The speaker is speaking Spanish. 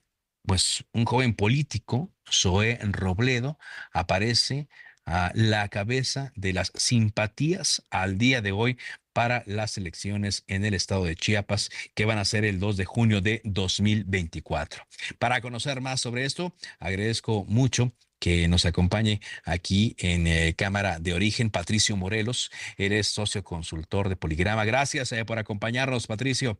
pues un joven político, Zoé Robledo, aparece a la cabeza de las simpatías al día de hoy para las elecciones en el estado de Chiapas que van a ser el 2 de junio de 2024. Para conocer más sobre esto, agradezco mucho. Que nos acompañe aquí en eh, Cámara de Origen, Patricio Morelos. Eres socio consultor de Poligrama. Gracias eh, por acompañarnos, Patricio.